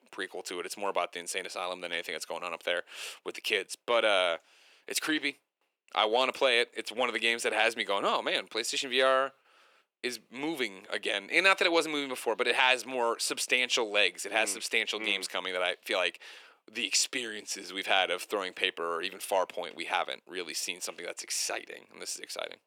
prequel to it. It's more about the insane asylum than anything that's going on up there with the kids. But uh it's creepy. I want to play it. It's one of the games that has me going, "Oh man, PlayStation VR is moving again." And not that it wasn't moving before, but it has more substantial legs. It has mm. substantial mm. games coming that I feel like the experiences we've had of throwing paper or even Far Point, we haven't really seen something that's exciting. And this is exciting.